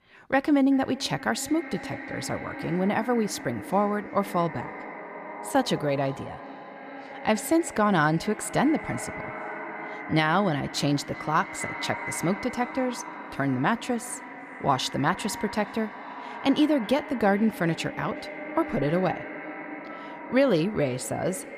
recommending that we check our smoke detectors are working whenever we spring forward or fall back. Such a great idea. I've since gone on to extend the principle. Now, when I change the clocks, I check the smoke detectors, turn the mattress, wash the mattress protector, and either get the garden furniture out or put it away. Really, Ray says,